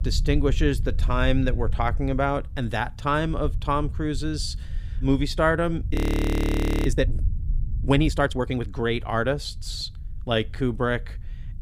distinguishes the time that we're talking about and that time of Tom Cruise's Movie stardom is that when he starts working with great artists like Kubrick